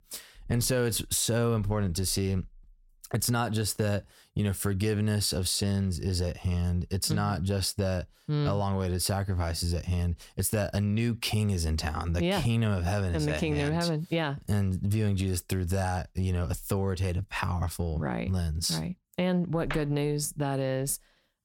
And so it's so important to see. It's not just that you know forgiveness of sins is at hand. It's mm. not just that mm. a long awaited sacrifice is at hand. It's that a new king is in town. The yeah. kingdom of heaven and is the at The kingdom hand. of heaven. Yeah. And viewing Jesus through that, you know, authoritative, powerful right. lens. Right. And what good news that is.